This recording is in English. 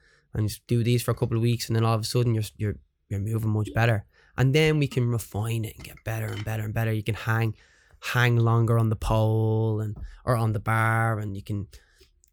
and just do these for a couple of weeks, and then all of a sudden you're you're you're moving much better. And then we can refine it and get better and better and better. You can hang hang longer on the pole and or on the bar, and you can